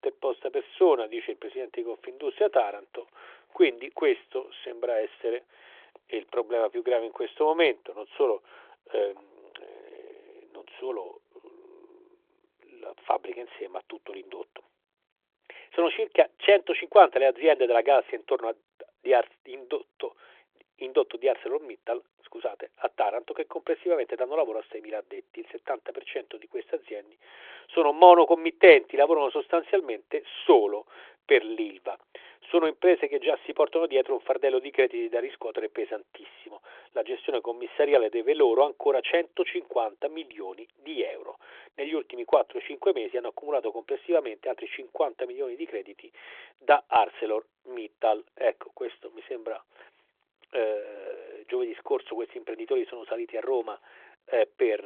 persona, dice il Presidente di Confindustria Taranto. Quindi questo sembra essere il problema più grave in questo momento. Non solo, ehm, non solo la fabbrica in sé, ma tutto l'indotto. Sono circa 150 le aziende della galassia intorno a D'Ars Indotto, Indotto di ArcelorMittal a Taranto, che complessivamente danno lavoro a 6.000 addetti. Il 70% di queste aziende sono monocommittenti, lavorano sostanzialmente solo per l'ILVA. Sono imprese che già si portano dietro un fardello di crediti da riscuotere pesantissimo. La gestione commissariale deve loro ancora 150 milioni di euro. Negli ultimi 4-5 mesi hanno accumulato complessivamente altri 50 milioni di crediti da ArcelorMittal. Ecco, questo mi sembra. Eh, giovedì scorso questi imprenditori sono saliti a Roma eh, per